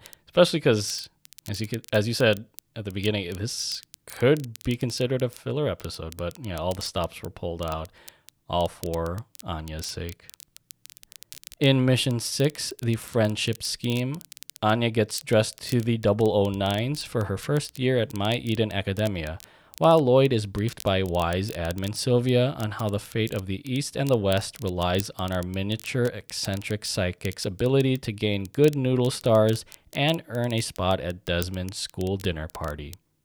especially because, as, as you said at the beginning, this could be considered a filler episode, but yeah, you know, all the stops were pulled out, all for Anya's sake. In Mission Six, the friendship scheme. Anya gets dressed to the 009s for her first year at My Eden Academia, while Lloyd is briefed by wise admin Sylvia on how the fate of the East and the West relies on our miniature eccentric psychic's ability to gain good noodle stars and earn a spot at Desmond's school dinner party.